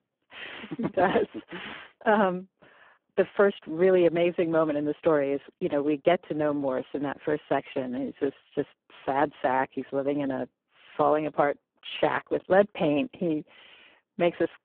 he does. um. The first really amazing moment in the story is, you know we get to know Morse in that first section. He's this just sad sack. He's living in a falling apart shack with lead paint. He makes this